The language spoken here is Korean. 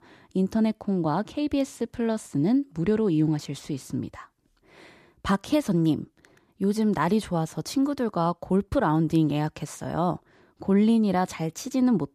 인터넷 콩과 KBS 플러스는 무료로 이용하실 수 있습니다. 박혜선님, 요즘 날이 좋아서 친구들과 골프 라운딩 예약했어요. 골린이라 잘 치지는